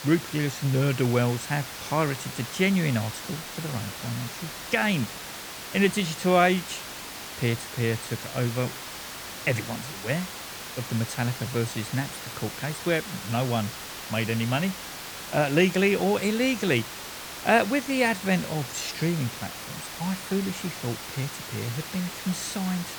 nerder wells have pirated the genuine article for their own financial gain in the digital age, peer-to-peer took over. everyone's aware of the metallica versus napster court case where no one made any money, uh, legally or illegally. Uh, with the advent of streaming platforms, i foolishly thought peer-to-peer had been consigned